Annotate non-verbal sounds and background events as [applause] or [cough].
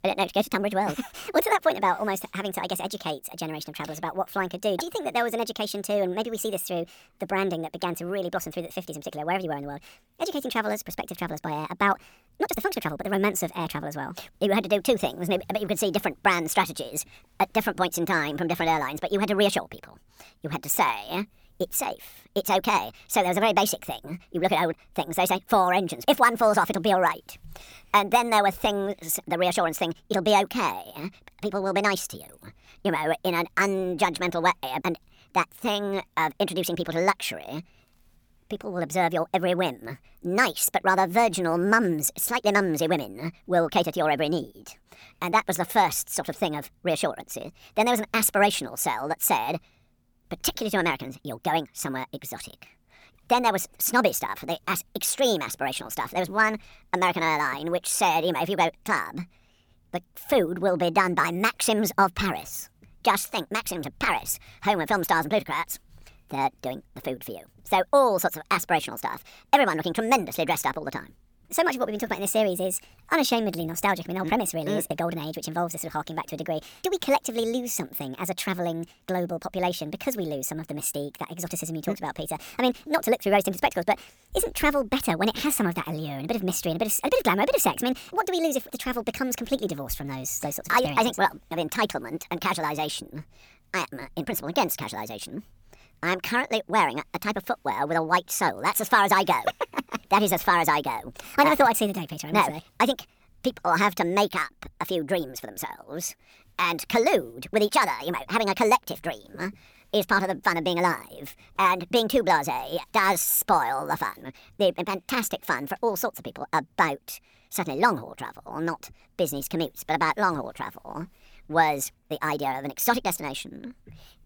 I don't know, to go to Tunbridge World. [laughs] well, to that point about almost having to, I guess, educate a generation of travellers about what flying could do. Do you think that there was an education too? And maybe we see this through the branding that began to really blossom through the 50s in particular, wherever you were in the world. Educating travellers, prospective travellers by air about not just the function of travel, but the romance of air travel as well. You had to do two things, but you could see different brand strategies at different points in time from different airlines, but you had to reassure people. You had to say, it's safe, it's okay. So there was a very basic thing. You look at old things, they say, four engines. If one falls off, it'll be all right. And then there were things, the reassurance thing, it'll be okay people will be nice to you you know in an unjudgmental way and that thing of introducing people to luxury people will observe your every whim nice but rather virginal mums slightly mumsy women will cater to your every need and that was the first sort of thing of reassurances then there was an aspirational cell that said particularly to Americans, you're going somewhere exotic. Then there was snobby stuff, the as extreme aspirational stuff. There was one American airline which said, you know, if you go club, the food will be done by Maxims of Paris. Just think, Maxims of Paris, home of film stars and plutocrats, they're doing the food for you. So all sorts of aspirational stuff. Everyone looking tremendously dressed up all the time. So much of what we've been talking about in this series is unashamedly nostalgic. I mean, the whole mm. premise really mm. is the golden age, which involves this sort of harking back to a degree. Do we collectively lose something as a travelling global population because we lose some of the mystique, that exoticism you talked mm. about, Peter? I mean, not to look through rose tinted spectacles, but. Isn't travel better when it has some of that allure and a bit of mystery and a bit of a bit of glamour, a bit of sex? I mean, what do we lose if the travel becomes completely divorced from those those sorts of experiences? I, I think, well, of entitlement and casualization. I am, uh, in principle, against casualization. I am currently wearing a, a type of footwear with a white sole. That's as far as I go. [laughs] that is as far as I go. I never uh, thought I'd see the day, Peter. I must no, say. I think people have to make up a few dreams for themselves and collude with each other. you know, having a collective dream is part of the fun of being alive. and being too blasé does spoil the fun. the fantastic fun for all sorts of people about certainly long-haul travel, not business commutes, but about long-haul travel, was the idea of an exotic destination